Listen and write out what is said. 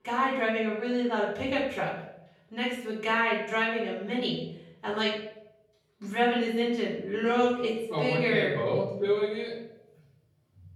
guy driving a really loud pickup truck next to a guy driving a mini and like revving his engine look it's but bigger weren't they both doing it